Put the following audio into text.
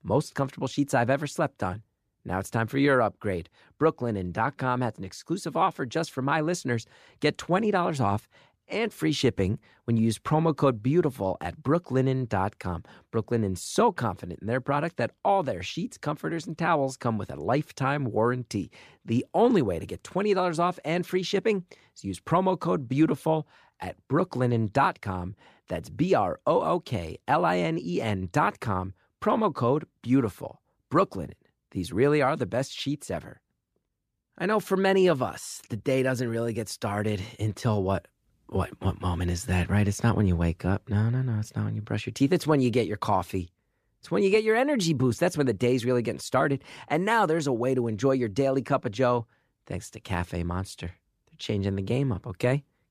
most comfortable sheets I've ever slept on. Now it's time for your upgrade. Brooklyn has an exclusive offer just for my listeners. Get $20 off. And free shipping when you use promo code beautiful at brooklinen.com. Brooklyn is so confident in their product that all their sheets, comforters, and towels come with a lifetime warranty. The only way to get $20 off and free shipping is to use promo code beautiful at brooklinen.com. That's B R O O K L I N E com. Promo code beautiful. Brooklinen. These really are the best sheets ever. I know for many of us, the day doesn't really get started until what? what what moment is that right it's not when you wake up no no no it's not when you brush your teeth it's when you get your coffee it's when you get your energy boost that's when the day's really getting started and now there's a way to enjoy your daily cup of Joe thanks to cafe monster they're changing the game up okay